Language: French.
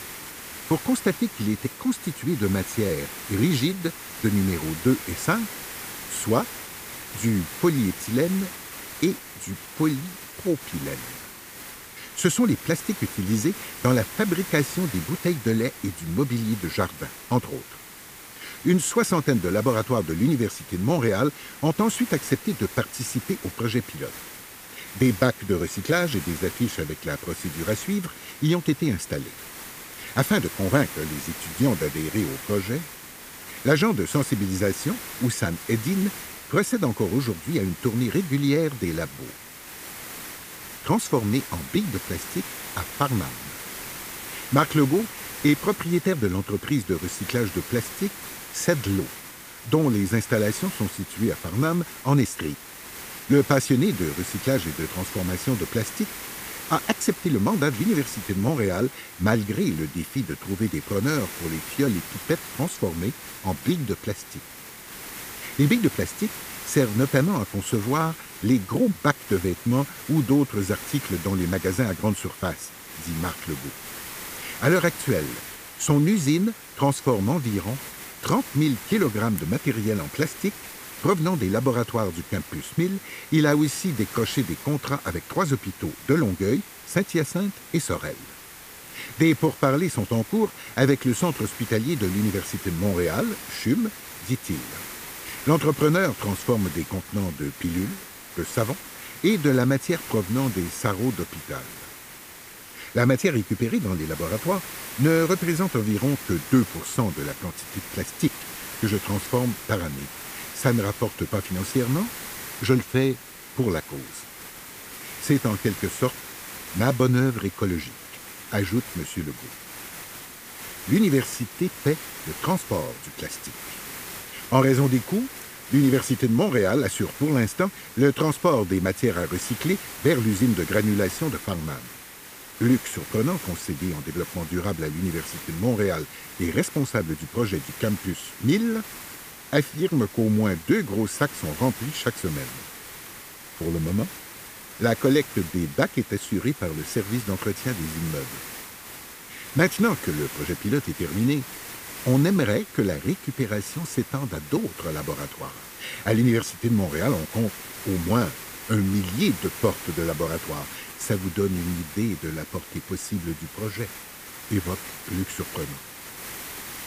pour constater qu'il était constitué de matières rigides de numéros 2 et 5, soit du polyéthylène et du polypropylène. Ce sont les plastiques utilisés dans la fabrication des bouteilles de lait et du mobilier de jardin, entre autres. Une soixantaine de laboratoires de l'Université de Montréal ont ensuite accepté de participer au projet pilote. Des bacs de recyclage et des affiches avec la procédure à suivre y ont été installés. Afin de convaincre les étudiants d'adhérer au projet, l'agent de sensibilisation, Hussan Eddin, procède encore aujourd'hui à une tournée régulière des labos. Transformés en billes de plastique à Farnham. Marc Legault est propriétaire de l'entreprise de recyclage de plastique Sedlo, dont les installations sont situées à Farnham, en Estrie le passionné de recyclage et de transformation de plastique, a accepté le mandat de l'Université de Montréal malgré le défi de trouver des preneurs pour les fioles et pipettes transformées en billes de plastique. Les billes de plastique servent notamment à concevoir les gros bacs de vêtements ou d'autres articles dans les magasins à grande surface, dit Marc Legault. À l'heure actuelle, son usine transforme environ 30 000 kg de matériel en plastique provenant des laboratoires du campus 1000. Il a aussi décroché des contrats avec trois hôpitaux de Longueuil, Saint-Hyacinthe et Sorel. Des pourparlers sont en cours avec le centre hospitalier de l'Université de Montréal, CHUM, dit-il. L'entrepreneur transforme des contenants de pilules, de savon et de la matière provenant des sarraux d'hôpital. La matière récupérée dans les laboratoires ne représente environ que 2 de la quantité de plastique que je transforme par année. Ça ne rapporte pas financièrement, je le fais pour la cause. C'est en quelque sorte ma bonne œuvre écologique, ajoute M. Legault. L'université paie le transport du plastique. En raison des coûts, l'université de Montréal assure pour l'instant le transport des matières à recycler vers l'usine de granulation de farnham Luc Surprenant, conseiller en développement durable à l'Université de Montréal et responsable du projet du campus 1000, affirme qu'au moins deux gros sacs sont remplis chaque semaine. Pour le moment, la collecte des bacs est assurée par le service d'entretien des immeubles. Maintenant que le projet pilote est terminé, on aimerait que la récupération s'étende à d'autres laboratoires. À l'Université de Montréal, on compte au moins un millier de portes de laboratoire, ça vous donne une idée de la portée possible du projet, évoque Luc Surprenant.